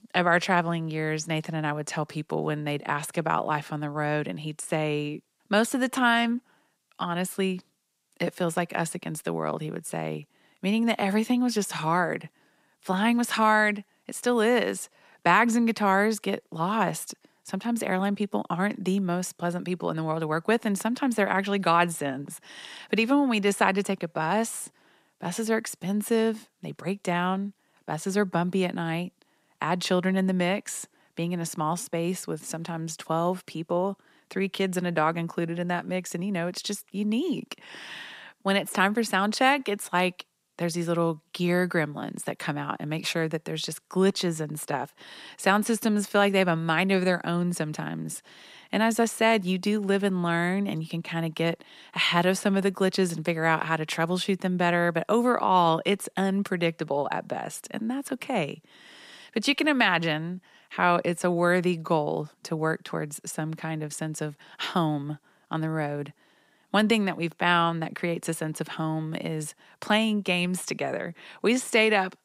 of our traveling years, Nathan and I would tell people when they'd ask about life on the road, and he'd say, Most of the time, honestly, it feels like us against the world, he would say, meaning that everything was just hard. Flying was hard, it still is. Bags and guitars get lost. Sometimes airline people aren't the most pleasant people in the world to work with. And sometimes they're actually godsends. But even when we decide to take a bus, buses are expensive. They break down. Buses are bumpy at night. Add children in the mix, being in a small space with sometimes 12 people, three kids and a dog included in that mix. And, you know, it's just unique. When it's time for sound check, it's like, there's these little gear gremlins that come out and make sure that there's just glitches and stuff. Sound systems feel like they have a mind of their own sometimes. And as I said, you do live and learn and you can kind of get ahead of some of the glitches and figure out how to troubleshoot them better. But overall, it's unpredictable at best, and that's okay. But you can imagine how it's a worthy goal to work towards some kind of sense of home on the road one thing that we've found that creates a sense of home is playing games together. We stayed up